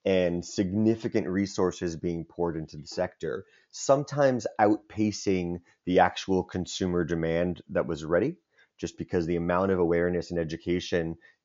and significant resources being poured into the sector, sometimes outpacing the actual consumer demand that was ready, just because the amount of awareness and education